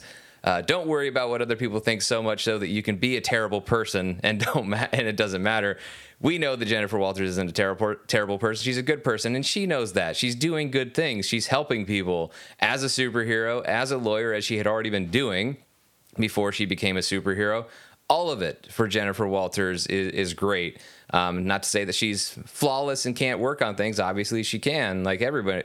uh, don't worry about what other people think so much so that you can be a terrible person and don't ma- and it doesn't matter we know that jennifer walters isn't a terrible, terrible person she's a good person and she knows that she's doing good things she's helping people as a superhero as a lawyer as she had already been doing before she became a superhero all of it for jennifer walters is, is great um, not to say that she's flawless and can't work on things obviously she can like everybody